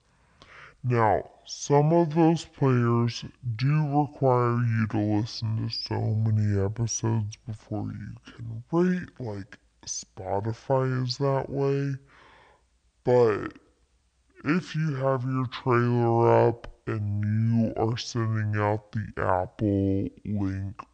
now, some of those players do require you to listen to so many episodes before you can rate, like Spotify is that way. But if you have your trailer up and you are sending out the Apple link